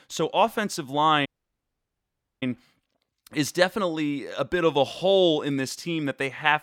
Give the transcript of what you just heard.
So offensive line is definitely a bit of a hole in this team that they